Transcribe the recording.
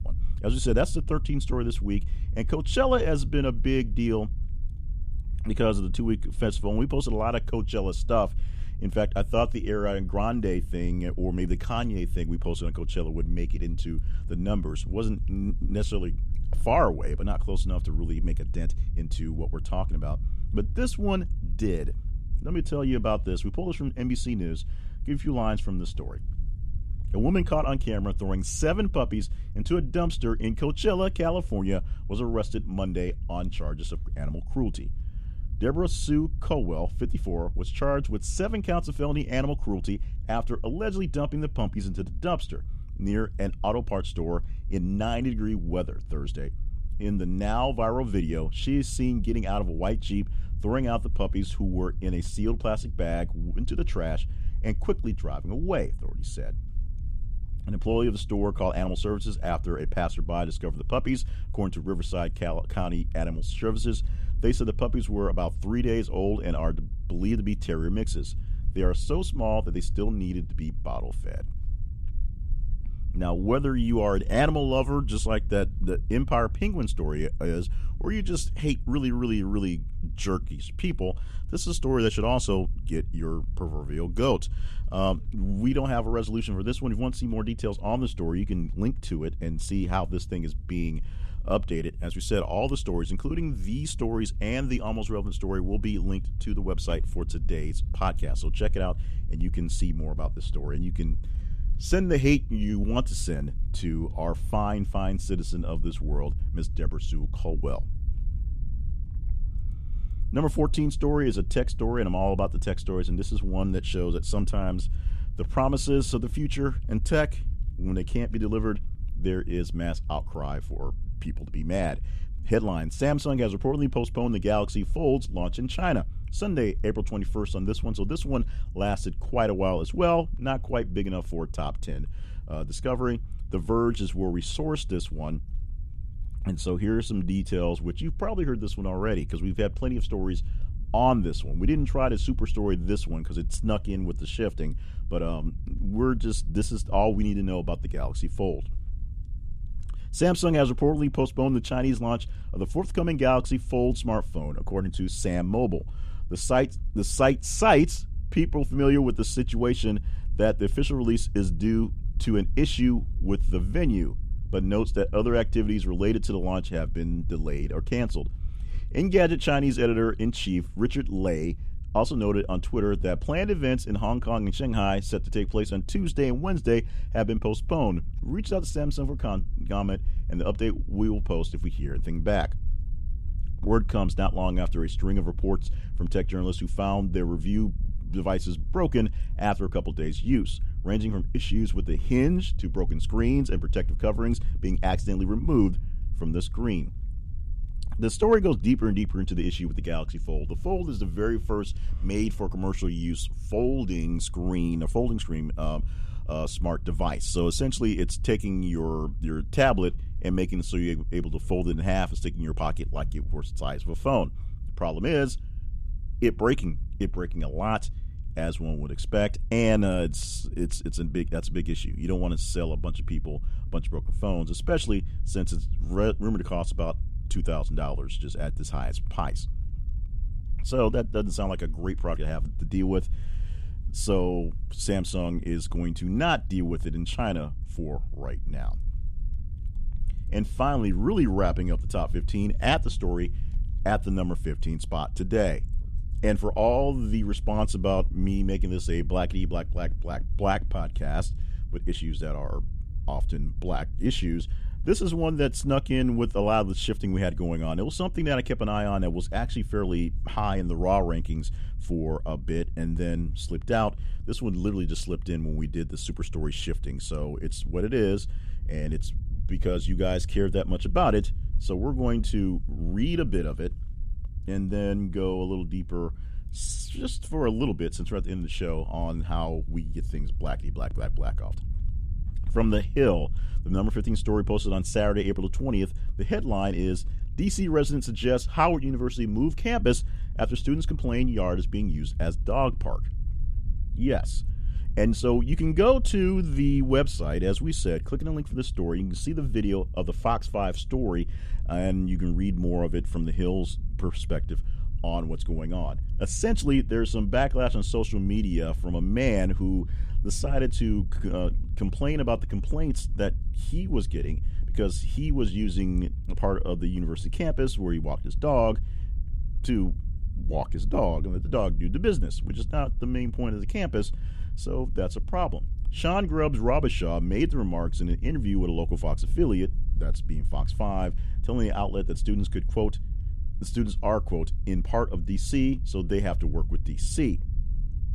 one. As I said, that's the 13th story this week, and Coachella has been a big deal because of the two week festival. And We posted a lot of Coachella stuff. In fact, I thought the Era and Grande thing, or maybe the Kanye thing, we posted on Coachella would make it into the numbers. It wasn't necessarily far away, but not close enough to really make a dent into what we're talking about. But this one did. Let me tell you about this. We pulled this from NBC News. Give a few lines from the story. A woman caught on camera throwing seven puppies into a dumpster in Coachella, California, was arrested Monday on charges of animal cruelty. Deborah Sue Cowell, 54, was charged with seven counts of felony animal cruelty after allegedly dumping the puppies into the dumpster near an auto parts store in 90 degree weather Thursday. In the now viral video, she is seen getting out of a white Jeep, throwing out the puppies who were in a sealed plastic bag into the trash. And quickly driving away, authorities said. An employee of the store called Animal Services after a passerby discovered the puppies. According to Riverside County Animal Services, they said the puppies were about three days old and are believed to be terrier mixes. They are so small that they still needed to be bottle fed. Now, whether you are an animal lover just like that the Empire penguin story is, or you just hate really really really jerky people, this is a story that should also get your proverbial goat um, We don't have a resolution for this one if you want to see more details on the story, you can link to it and see how this thing is being updated as we said, all the stories, including these stories and the almost relevant story, will be linked to the website for today's podcast. so check it out and you can see more about this story and you can. Send the hate you want to send to our fine, fine citizen of this world, Ms. Deborah Sue Caldwell. Number 14 story is a tech story, and I'm all about the tech stories. And this is one that shows that sometimes the promises of the future and tech, when they can't be delivered, there is mass outcry for people to be mad. Headline Samsung has reportedly postponed the Galaxy Folds launch in China. Sunday, April 21st, on this one. So, this one lasted quite a while as well. Not quite big enough for a top 10 uh, discovery. The Verge is where we sourced this one. And so, here are some details, which you've probably heard this one already because we've had plenty of stories on this one. We didn't try to super story this one because it snuck in with the shifting. But, um, we're just, this is all we need to know about the Galaxy Fold. Samsung has reportedly postponed the Chinese launch of the forthcoming Galaxy Fold smartphone, according to Sam Mobile. The site the site cites people familiar with the situation that the official release is due to an issue with the venue, but notes that other activities related to the launch have been delayed or canceled. Engadget Chinese editor in chief Richard Lei also noted on Twitter that planned events in Hong Kong and Shanghai set to take place on Tuesday and Wednesday have been postponed. We reached out to Samsung for comment, and the update we will post if we hear anything back. Word comes not long after a string of reports from tech journalists who found their review devices broken after a couple days' use, ranging from issues with the hinge to broken screens and protective coverings being accidentally removed from the screen. The story goes deeper and deeper into the issue with the Galaxy Fold. The Fold is the very first made for commercial use folding screen, a folding screen. uh, smart device. So essentially, it's taking your your tablet and making it so you are able to fold it in half and stick it in your pocket, like it was the size of a phone. The problem is, it breaking it breaking a lot, as one would expect, and uh, it's it's it's a big that's a big issue. You don't want to sell a bunch of people a bunch of broken phones, especially since it's re- rumored to cost about two thousand dollars just at this highest price. So that doesn't sound like a great product to have to deal with. So Samsung is going to not deal with it in China for right now. And finally really wrapping up the top 15 at the story at the number 15 spot today. And for all the response about me making this a blacky black black black black podcast with issues that are often black issues this is one that snuck in with a lot of the shifting we had going on. It was something that I kept an eye on that was actually fairly high in the Raw rankings for a bit and then slipped out. This one literally just slipped in when we did the super story shifting. So it's what it is, and it's because you guys cared that much about it. So we're going to read a bit of it and then go a little deeper, just for a little bit, since we're at the end of the show, on how we get things blacky, black, black, black off. From the Hill, the number fifteen story posted on Saturday, April twentieth. The headline is: DC residents suggest Howard University move campus after students complain yard is being used as dog park. Yes, and so you can go to the website as we said, click on the link for the story. You can see the video of the Fox Five story, and you can read more of it from the Hill's perspective. On what's going on. Essentially, there's some backlash on social media from a man who decided to uh, complain about the complaints that he was getting because he was using a part of the university campus where he walked his dog to walk his dog and let the dog do the business, which is not the main point of the campus. So that's a problem. Sean Grubbs Robichaud made the remarks in an interview with a local Fox affiliate, that's being Fox 5, telling the outlet that students could quote, the students are, quote, in part of DC, so they have to work with DC.